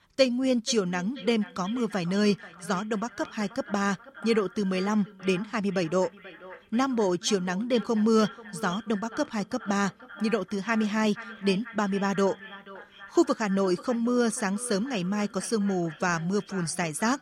Tây Nguyên chiều nắng, đêm có mưa vài nơi, gió Đông Bắc cấp 2, cấp 3, nhiệt độ từ 15 đến 27 độ. Nam Bộ chiều nắng, đêm không mưa, gió Đông Bắc cấp 2, cấp 3, nhiệt độ từ 22 đến 33 độ. Khu vực Hà Nội không mưa, sáng sớm ngày mai có sương mù và mưa phùn dài